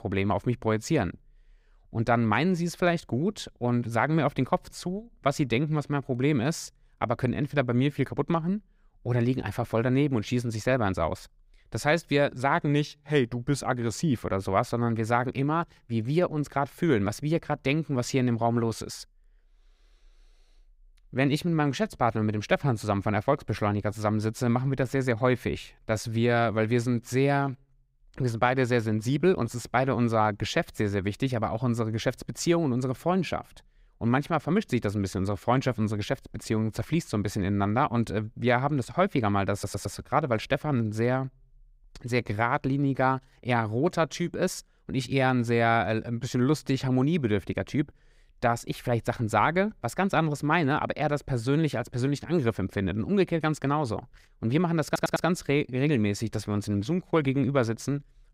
auf mich projizieren. Und dann meinen sie es vielleicht gut und sagen mir auf den Kopf zu, was sie denken, was mein Problem ist, aber können entweder bei mir viel kaputt machen oder liegen einfach voll daneben und schießen sich selber ins Haus. Das heißt, wir sagen nicht, hey, du bist aggressiv oder sowas, sondern wir sagen immer, wie wir uns gerade fühlen, was wir gerade denken, was hier in dem Raum los ist. Wenn ich mit meinem Geschäftspartner und mit dem Stefan zusammen von Erfolgsbeschleuniger zusammensitze, machen wir das sehr, sehr häufig, dass wir, weil wir sind sehr, wir sind beide sehr sensibel und es ist beide unser Geschäft sehr, sehr wichtig, aber auch unsere Geschäftsbeziehung und unsere Freundschaft. Und manchmal vermischt sich das ein bisschen. Unsere Freundschaft, unsere Geschäftsbeziehungen zerfließt so ein bisschen ineinander. Und äh, wir haben das häufiger mal, dass gerade weil Stefan ein sehr, sehr geradliniger, eher roter Typ ist und ich eher ein sehr, äh, ein bisschen lustig, harmoniebedürftiger Typ, dass ich vielleicht Sachen sage, was ganz anderes meine, aber er das persönlich als persönlichen Angriff empfindet. Und umgekehrt ganz genauso. Und wir machen das ganz re- regelmäßig, dass wir uns in einem Zoom-Call gegenüber sitzen